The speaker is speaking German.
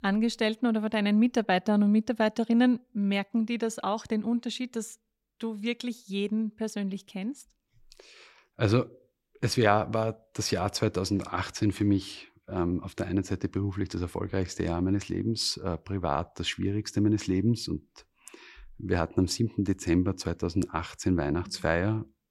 Angestellten oder von deinen Mitarbeitern und Mitarbeiterinnen? Merken die das auch den Unterschied, dass du wirklich jeden persönlich kennst? Also, es war das Jahr 2018 für mich. Auf der einen Seite beruflich das erfolgreichste Jahr meines Lebens, äh, privat das schwierigste meines Lebens. Und wir hatten am 7. Dezember 2018 Weihnachtsfeier.